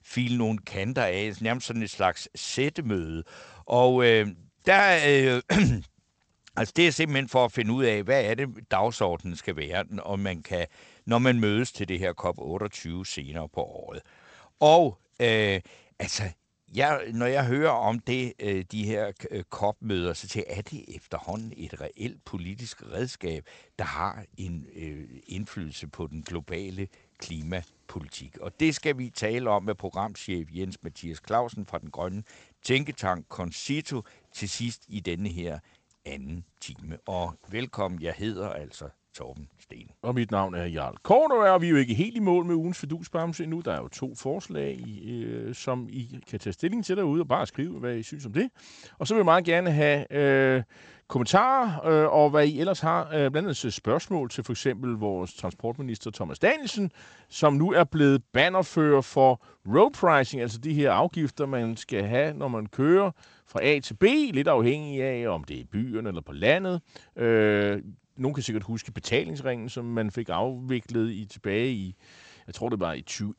filer nogle kanter af, nærmest sådan et slags sættemøde. Og øh, der er øh, Altså, det er simpelthen for at finde ud af, hvad er det dagsordenen skal være, og man kan, når man mødes til det her COP28 senere på året. Og, øh, altså... Ja, når jeg hører om det, de her COP-møder, så til er det efterhånden et reelt politisk redskab, der har en indflydelse på den globale klimapolitik. Og det skal vi tale om med programchef Jens Mathias Clausen fra Den Grønne Tænketank Concito til sidst i denne her anden time. Og velkommen, jeg hedder altså Torben Sten. Og mit navn er Jarl Kåre, og vi er jo ikke helt i mål med ugens fedusbremse endnu. Der er jo to forslag, som I kan tage stilling til derude og bare skrive, hvad I synes om det. Og så vil jeg meget gerne have øh, kommentarer øh, og hvad I ellers har, øh, blandt andet spørgsmål til for eksempel vores transportminister Thomas Danielsen, som nu er blevet bannerfører for road pricing, altså de her afgifter, man skal have, når man kører fra A til B, lidt afhængig af om det er i byen eller på landet. Øh, nogen kan sikkert huske betalingsringen, som man fik afviklet i, tilbage i. Jeg tror det var i